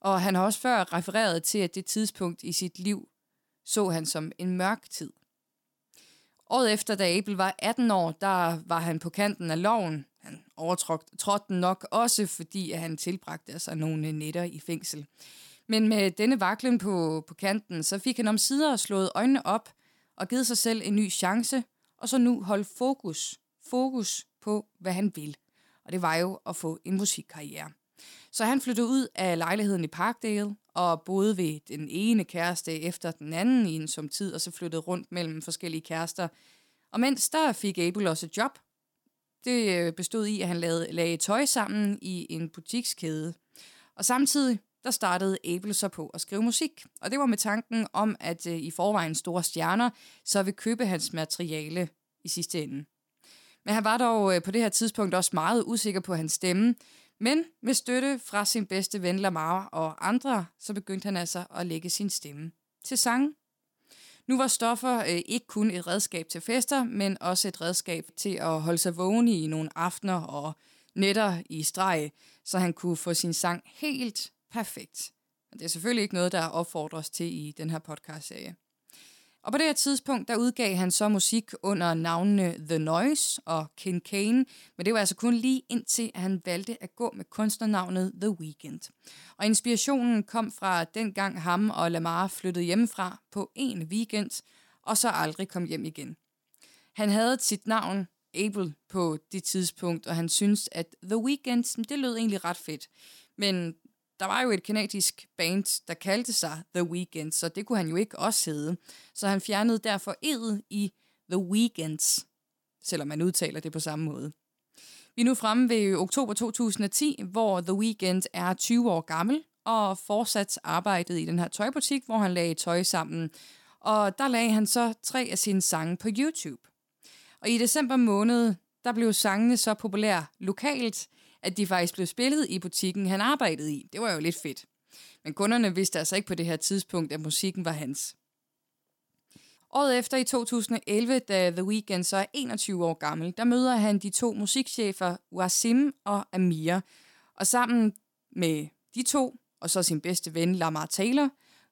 Og han har også før refereret til, at det tidspunkt i sit liv så han som en mørk tid. Året efter, da Abel var 18 år, der var han på kanten af loven. Han overtrådte den nok også, fordi at han tilbragte sig nogle nætter i fængsel. Men med denne vaklen på, på kanten, så fik han om sider og slået øjnene op og givet sig selv en ny chance, og så nu holdt fokus, fokus på, hvad han vil og det var jo at få en musikkarriere. Så han flyttede ud af lejligheden i Parkdale og boede ved den ene kæreste efter den anden i en som tid, og så flyttede rundt mellem forskellige kærester. Og mens der fik Abel også et job, det bestod i, at han lagde tøj sammen i en butikskæde. Og samtidig der startede Abel så på at skrive musik. Og det var med tanken om, at i forvejen store stjerner så vil købe hans materiale i sidste ende. Men han var dog på det her tidspunkt også meget usikker på hans stemme. Men med støtte fra sin bedste ven Lamar og andre, så begyndte han altså at lægge sin stemme til sang. Nu var stoffer ikke kun et redskab til fester, men også et redskab til at holde sig vågen i nogle aftener og netter i streg, så han kunne få sin sang helt perfekt. det er selvfølgelig ikke noget, der opfordres til i den her podcast-serie. Og på det her tidspunkt, der udgav han så musik under navnene The Noise og King Kane, men det var altså kun lige indtil, at han valgte at gå med kunstnernavnet The Weekend. Og inspirationen kom fra den gang, ham og Lamar flyttede hjemmefra på en weekend, og så aldrig kom hjem igen. Han havde sit navn Abel på det tidspunkt, og han syntes, at The Weekend, det lød egentlig ret fedt, men der var jo et kanadisk band, der kaldte sig The Weeknd, så det kunne han jo ikke også hedde. Så han fjernede derfor ed i The Weeknds, selvom man udtaler det på samme måde. Vi er nu fremme ved oktober 2010, hvor The Weeknd er 20 år gammel og fortsat arbejdet i den her tøjbutik, hvor han lagde tøj sammen. Og der lagde han så tre af sine sange på YouTube. Og i december måned der blev sangene så populære lokalt, at de faktisk blev spillet i butikken, han arbejdede i. Det var jo lidt fedt. Men kunderne vidste altså ikke på det her tidspunkt, at musikken var hans. Året efter i 2011, da The Weeknd så er 21 år gammel, der møder han de to musikchefer, Wasim og Amir. Og sammen med de to, og så sin bedste ven, Lamar Taylor,